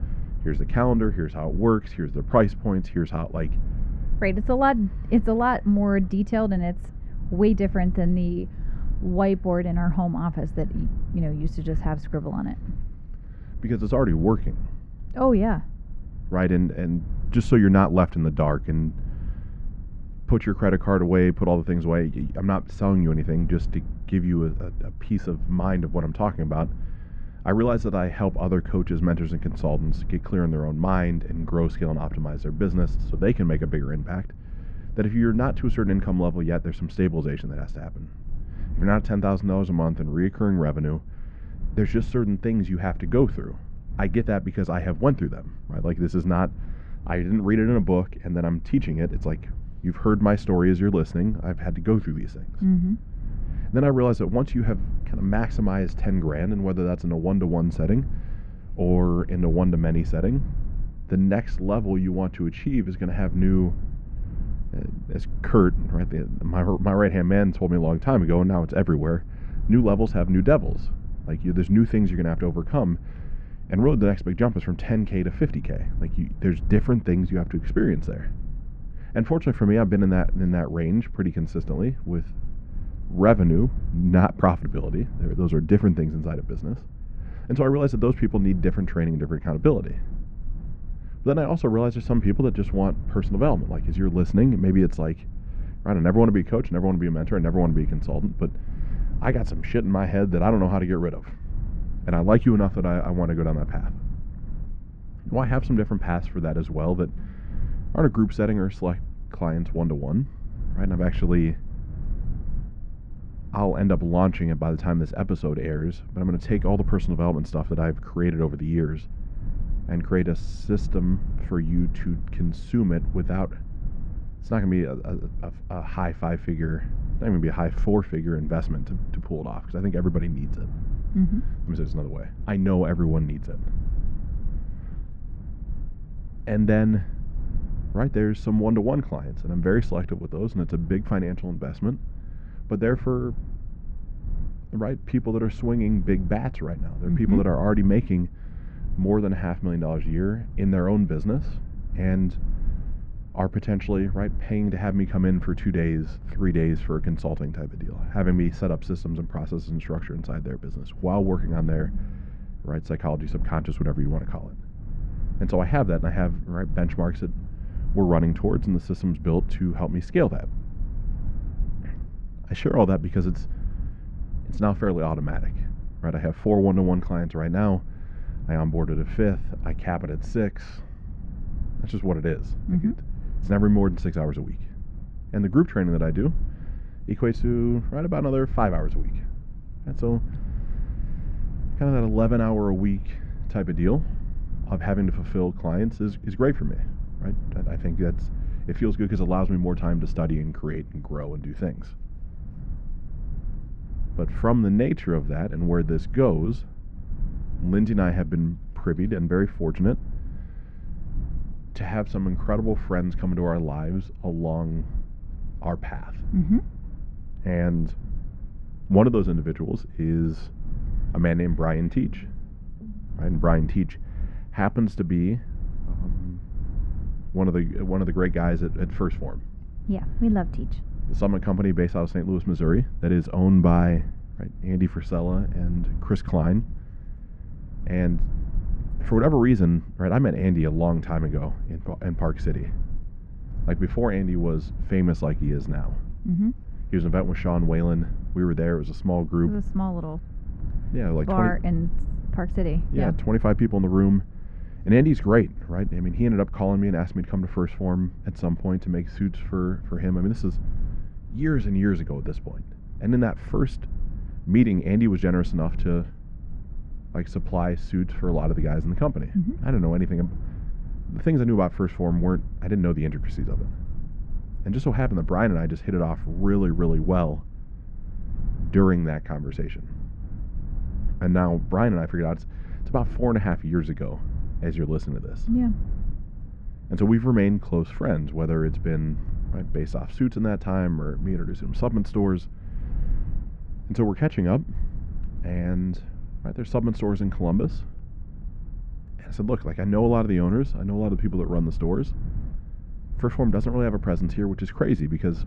here's the calendar here's how it works here's the price points here's how it like right it's a lot it's a lot more detailed and it's way different than the whiteboard in our home office that you know used to just have scribble on it because it's already working oh yeah right and and just so you're not left in the dark and put your credit card away put all the things away i'm not selling you anything just to Give you a, a, a piece of mind of what I'm talking about. I realize that I help other coaches, mentors, and consultants get clear in their own mind and grow, scale, and optimize their business so they can make a bigger impact. That if you're not to a certain income level yet, there's some stabilization that has to happen. If you're not $10,000 a month in reoccurring revenue, there's just certain things you have to go through. I get that because I have went through them. Right? Like this is not. I didn't read it in a book and then I'm teaching it. It's like you've heard my story as you're listening. I've had to go through these things. Mm-hmm then i realized that once you have kind of maximized 10 grand and whether that's in a one-to-one setting or in a one-to-many setting the next level you want to achieve is going to have new uh, as kurt right the, my, my right hand man told me a long time ago and now it's everywhere new levels have new devils like you, there's new things you're going to have to overcome and road really the next big jump is from 10k to 50k like you, there's different things you have to experience there and fortunately for me i've been in that, in that range pretty consistently with Revenue, not profitability. Those are different things inside of business. And so I realized that those people need different training and different accountability. But then I also realized there's some people that just want personal development. Like, as you're listening, maybe it's like, right, I never want to be a coach, I never want to be a mentor, I never want to be a consultant, but I got some shit in my head that I don't know how to get rid of. And I like you enough that I, I want to go down that path. Well, I have some different paths for that as well that aren't a group setting or select clients one to one, right? And I've actually I'll end up launching it by the time this episode airs, but I'm gonna take all the personal development stuff that I've created over the years and create a system for you to consume it without it's not gonna be a, a, a high five figure, not even be a high four figure investment to to pull it off. Cause I think everybody needs it. Mm-hmm. Let me say this another way. I know everyone needs it. And then right, there's some one to one clients, and I'm very selective with those, and it's a big financial investment. But they're for, right, people that are swinging big bats right now. They're mm-hmm. people that are already making more than a half million dollars a year in their own business and are potentially, right paying to have me come in for two days, three days for a consulting type of deal, having me set up systems and processes and structure inside their business while working on their mm-hmm. right psychology, subconscious, whatever you want to call it. And so I have that, and I have right benchmarks that we're running towards and the systems built to help me scale that. I share all that because it's it's now fairly automatic, right? I have four one to one clients right now. I onboarded a fifth. I cap it at six. That's just what it is. Mm-hmm. It's never more than six hours a week. And the group training that I do equates to right about another five hours a week. And so, kind of that eleven hour a week type of deal of having to fulfill clients is is great for me, right? I think that's it feels good because it allows me more time to study and create and grow and do things. But from the nature of that and where this goes, Lindsay and I have been privyed and very fortunate to have some incredible friends come into our lives along our path. Mm-hmm. And one of those individuals is a man named Brian Teach. And Brian Teach happens to be um, one, of the, one of the great guys at, at First Form. Yeah, we love Teach. Summit Company, based out of St. Louis, Missouri, that is owned by right Andy Frisella and Chris Klein. And for whatever reason, right, I met Andy a long time ago in in Park City, like before Andy was famous like he is now. Mm-hmm. He was an event with Sean Whalen. We were there. It was a small group. It was a small little yeah, like bar 20, in Park City. Yeah, yeah. twenty five people in the room. And Andy's great, right? I mean, he ended up calling me and asked me to come to First Form at some point to make suits for for him. I mean, this is. Years and years ago, at this point, point. and in that first meeting, Andy was generous enough to, like, supply suits for a lot of the guys in the company. Mm-hmm. I don't know anything. The things I knew about First Form weren't—I didn't know the intricacies of it—and just so happened that Brian and I just hit it off really, really well during that conversation. And now Brian and I figured out it's, it's about four and a half years ago, as you're listening to this. Yeah. And so we've remained close friends, whether it's been. Right, based off suits in that time, or me introducing them to supplement stores, and so we're catching up, and right there's supplement stores in Columbus, and I said, look, like I know a lot of the owners, I know a lot of the people that run the stores. First form doesn't really have a presence here, which is crazy because